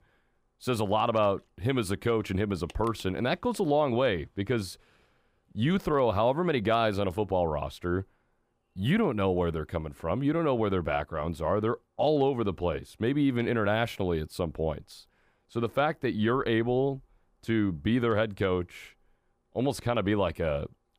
says a lot about him as a coach and him as a person. And that goes a long way because you throw however many guys on a football roster, you don't know where they're coming from, you don't know where their backgrounds are. They're all over the place, maybe even internationally at some points. So the fact that you're able to be their head coach almost kind of be like a